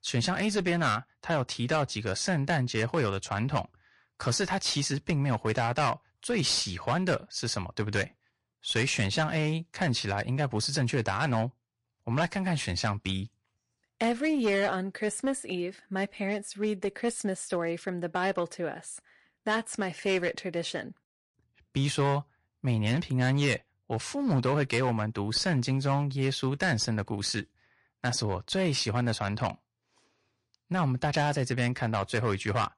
选项 A 这边呢、啊，它有提到几个圣诞节会有的传统，可是它其实并没有回答到最喜欢的是什么，对不对？所以选项 A 看起来应该不是正确的答案哦。我们来看看选项 B。Every year on Christmas Eve, my parents read the Christmas story from the Bible to us. That's my favorite tradition. B 说，每年平安夜。我父母都会给我们读圣经中耶稣诞生的故事，那是我最喜欢的传统。那我们大家在这边看到最后一句话